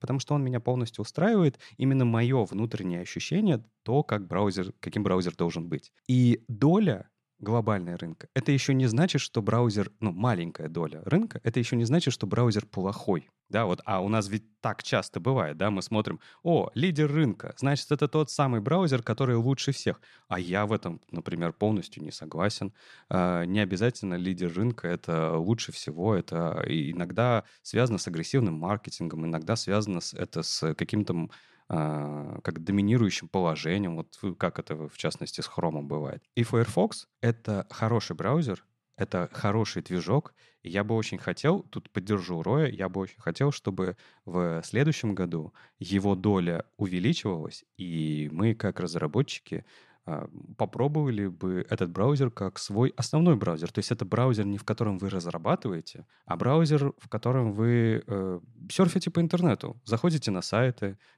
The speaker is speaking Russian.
потому что он меня полностью устраивает. Именно мое внутреннее внутреннее ощущение то как браузер каким браузер должен быть и доля глобального рынка это еще не значит что браузер ну маленькая доля рынка это еще не значит что браузер плохой да вот а у нас ведь так часто бывает да мы смотрим о лидер рынка значит это тот самый браузер который лучше всех а я в этом например полностью не согласен не обязательно лидер рынка это лучше всего это иногда связано с агрессивным маркетингом иногда связано это с каким-то как доминирующим положением вот как это в частности с хромом бывает и firefox это хороший браузер это хороший движок я бы очень хотел тут поддержу Роя, я бы очень хотел чтобы в следующем году его доля увеличивалась и мы как разработчики попробовали бы этот браузер как свой основной браузер. То есть это браузер не в котором вы разрабатываете, а браузер, в котором вы э, серфите по интернету, заходите на сайты,